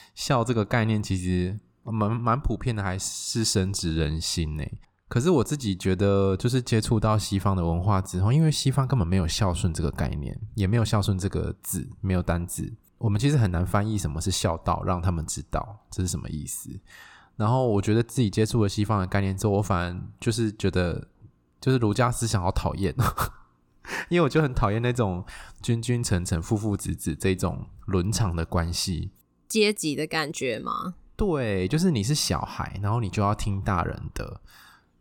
孝这个概念其实蛮蛮普遍的，还是深植人心呢。可是我自己觉得，就是接触到西方的文化之后，因为西方根本没有孝顺这个概念，也没有孝顺这个字，没有单字，我们其实很难翻译什么是孝道，让他们知道这是什么意思。然后我觉得自己接触了西方的概念之后，我反而就是觉得，就是儒家思想好讨厌 ，因为我就很讨厌那种君君臣臣、父父子子这种伦常的关系、阶级的感觉吗对，就是你是小孩，然后你就要听大人的